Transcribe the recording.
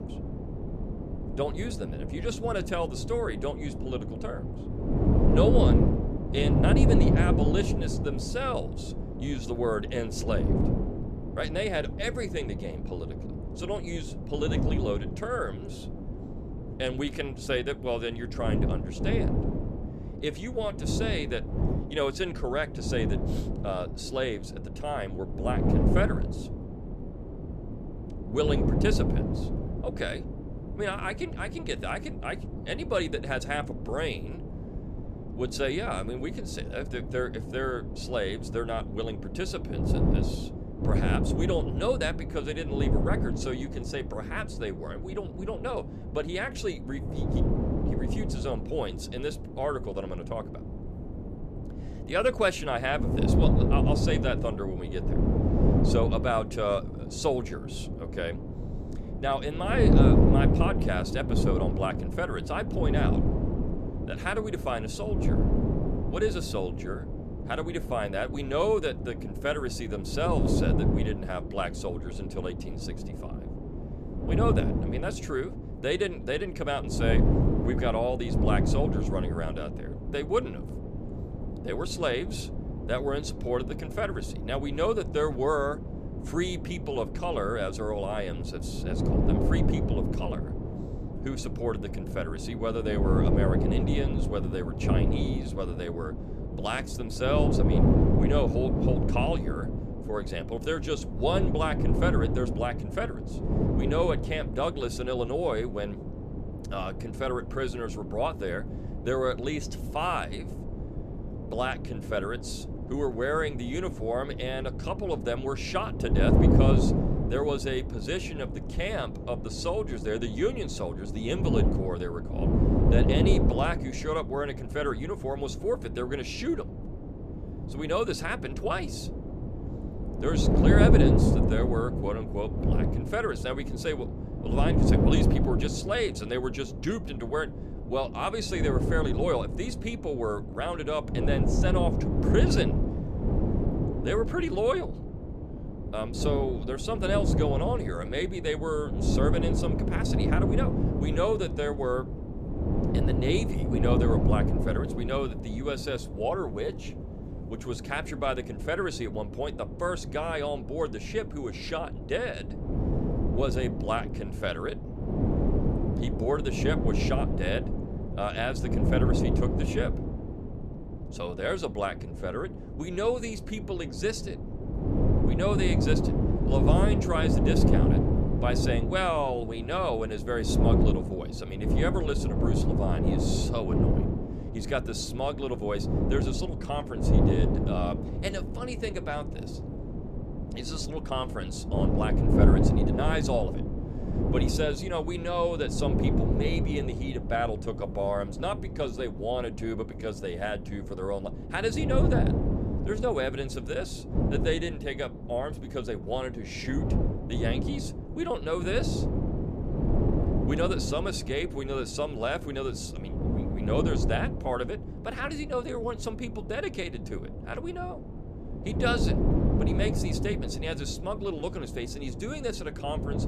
Don't use them. Then, if you just want to tell the story, don't use political terms. No one, and not even the abolitionists themselves, use the word enslaved, right? And they had everything to gain politically so don't use politically loaded terms and we can say that well then you're trying to understand if you want to say that you know it's incorrect to say that uh, slaves at the time were black confederates willing participants okay i mean I, I can i can get that i can i anybody that has half a brain would say yeah i mean we can say that if they're, if they're slaves they're not willing participants in this perhaps we don't know that because they didn't leave a record so you can say perhaps they weren't we don't, we don't know but he actually he, he, he refutes his own points in this article that i'm going to talk about the other question i have of this well i'll save that thunder when we get there so about uh, soldiers okay now in my, uh, my podcast episode on black confederates i point out that how do we define a soldier what is a soldier how do we define that? We know that the Confederacy themselves said that we didn't have black soldiers until 1865. We know that. I mean, that's true. They didn't they didn't come out and say, we've got all these black soldiers running around out there. They wouldn't have. They were slaves that were in support of the Confederacy. Now we know that there were free people of color, as Earl Iams has, has called them, free people of color who supported the Confederacy, whether they were American Indians, whether they were Chinese, whether they were Blacks themselves, I mean, we know Holt, Holt Collier, for example. If there's just one black Confederate, there's black Confederates. We know at Camp Douglas in Illinois, when uh, Confederate prisoners were brought there, there were at least five black Confederates who were wearing the uniform, and a couple of them were shot to death because there was a position of the camp of the soldiers there, the Union soldiers, the Invalid Corps, they were called. That any black who showed up wearing a Confederate uniform was forfeit. They were going to shoot him. So we know this happened twice. There's clear evidence that there were, quote unquote, black Confederates. Now we can say, well, Levine could say, well, these people were just slaves and they were just duped into wearing. Well, obviously they were fairly loyal. If these people were rounded up and then sent off to prison, they were pretty loyal. Um, so there's something else going on here. And maybe they were serving in some capacity. How do we know? We know that there were. In the Navy, we know there were black Confederates. We know that the USS Water Witch, which was captured by the Confederacy at one point, the first guy on board the ship who was shot dead was a black Confederate. He boarded the ship, was shot dead uh, as the Confederacy took the ship. So there's a black Confederate. We know these people existed. We know they existed. Levine tries to discount it. By saying, well, we know, in his very smug little voice. I mean, if you ever listen to Bruce Levine, he is so annoying. He's got this smug little voice. There's this little conference he did. Uh, and the funny thing about this is this little conference on black Confederates, and he denies all of it. But he says, you know, we know that some people maybe in the heat of battle took up arms, not because they wanted to, but because they had to for their own life. How does he know that? There's no evidence of this, that they didn't take up arms because they wanted to shoot the Yankees. We don't know this. We know that some escaped. We know that some left. We know that I mean, we, we know there's that part of it. But how does he know there weren't some people dedicated to it? How do we know? He doesn't. But he makes these statements and he has this smug little look on his face and he's doing this at a